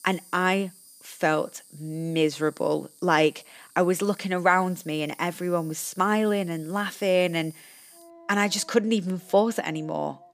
and I felt miserable. Like I was looking around me, and everyone was smiling and laughing, and. And I just couldn't even force it anymore.